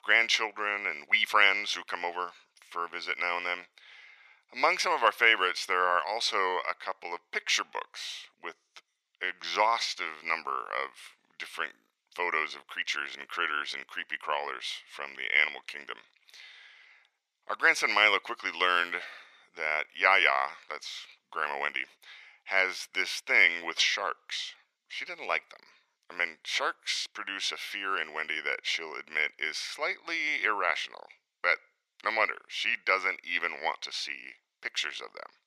grandchildren and wee friends who come over for a visit now and then. Among some of our favorites, there are also a couple of picture books with exhaustive number of different photos of creatures and critters and creepy crawlers from the animal kingdom. Our grandson Milo quickly learned that Yaya, that's Grandma Wendy, has this thing with sharks. She didn't like them. I mean, sharks produce a fear in Wendy that she'll admit is slightly irrational. But no wonder, she doesn't even want to see pictures of them.